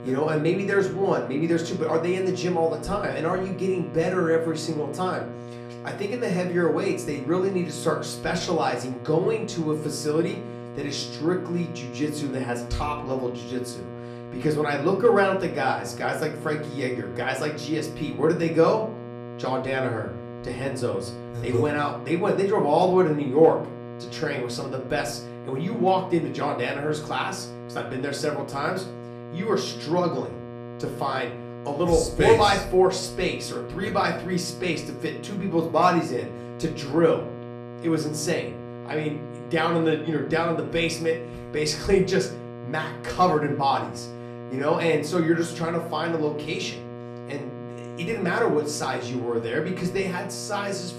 you know and maybe there's one maybe there's two but are they in the gym all the time and are you getting better every single time i think in the heavier weights they really need to start specializing going to a facility that is strictly jiu-jitsu that has top level jiu-jitsu because when i look around at the guys guys like frankie yeager guys like gsp where did they go john danaher to henzo's and they look. went out they went they drove all the way to new york to train with some of the best and when you walked into john danaher's class because i've been there several times You were struggling to find a little four by four space or three by three space to fit two people's bodies in to drill. It was insane. I mean, down in the, you know, down in the basement, basically just mat covered in bodies, you know, and so you're just trying to find a location. And it didn't matter what size you were there because they had sizes